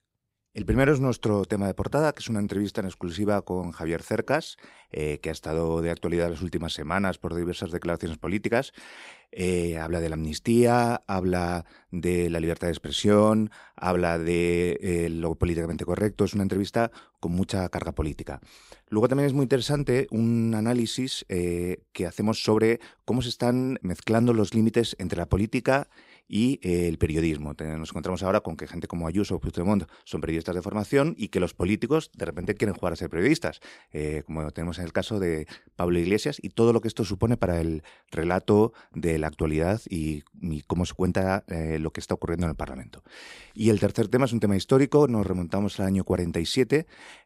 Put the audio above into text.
El primero es nuestro tema de portada, que es una entrevista en exclusiva con Javier Cercas, eh, que ha estado de actualidad las últimas semanas por diversas declaraciones políticas. Eh, habla de la amnistía, habla de la libertad de expresión, habla de eh, lo políticamente correcto. Es una entrevista con mucha carga política. Luego también es muy interesante un análisis eh, que hacemos sobre cómo se están mezclando los límites entre la política y eh, el periodismo. Nos encontramos ahora con que gente como Ayuso pues, o Putremont son periodistas de formación y que los políticos de repente quieren jugar a ser periodistas, eh, como tenemos en el caso de Pablo Iglesias y todo lo que esto supone para el relato de. La actualidad y, y cómo se cuenta eh, lo que está ocurriendo en el Parlamento. Y el tercer tema es un tema histórico. Nos remontamos al año 47,